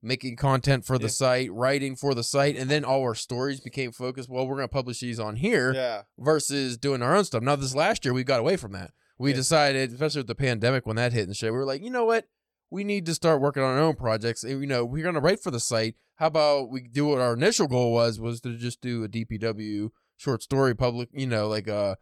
making content for the yeah. site writing for the site and then all our stories became focused well we're gonna publish these on here yeah. versus doing our own stuff now this last year we got away from that we yeah. decided especially with the pandemic when that hit and shit we were like you know what we need to start working on our own projects and you know we're gonna write for the site how about we do what our initial goal was was to just do a dpw short story public you know like uh